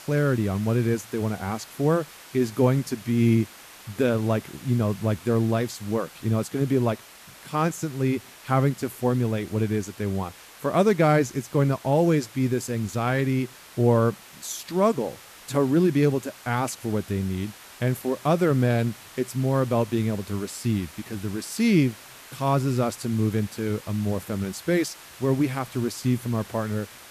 on what it is they want to ask for is going to be the like you know like their life's work you know it's going to be like Constantly having to formulate what it is that they want. For other guys, it's going to always be this anxiety or struggle to really be able to ask for what they need. And for other men, it's more about being able to receive because the receive causes us to move into a more feminine space where we have to receive from our partner,